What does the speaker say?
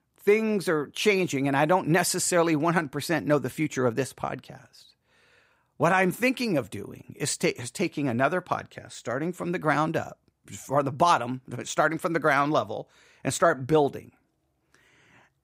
Things are changing and I don't necessarily 100% know the future of this podcast. What I'm thinking of doing is, ta- is taking another podcast starting from the ground up or the bottom, starting from the ground level and start building.